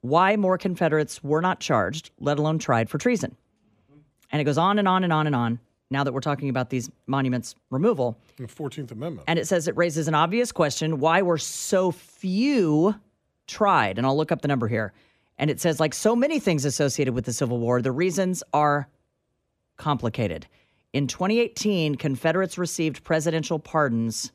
why more Confederates were not charged, let alone tried for treason. And it goes on and on and on and on. Now that we're talking about these monuments removal. And the 14th Amendment. And it says it raises an obvious question: why were so few tried? And I'll look up the number here. And it says, like so many things associated with the Civil War, the reasons are complicated. In 2018, Confederates received presidential pardons,